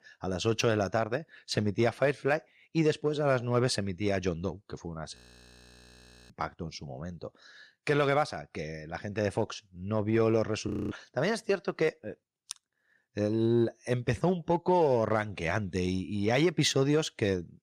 a las ocho de la tarde se emitía Firefly y después a las nueve se emitía John Doe, que fue una serie impacto en su momento. ¿Qué es lo que pasa? Que la gente de Fox no vio los resultados. También es cierto que eh, empezó un poco ranqueante y, y hay episodios que